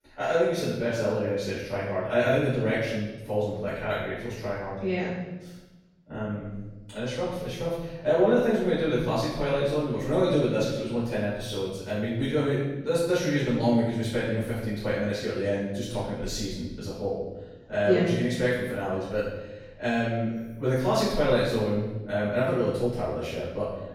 i think you said the best la and you said it's try hard I, I think the direction falls under that category it feels try hard yeah um, and it's rough it's rough uh, one of the things we're going to do with the classic twilight zone which we're not going to do with this because it was only 10 episodes and we, we i mean this, this review has been longer because we spent you know 15 20 minutes here at the end just talking about the season as a whole uh, yeah. which you can expect from finales but um, with the classic twilight zone um, and i've not really told tara this yet but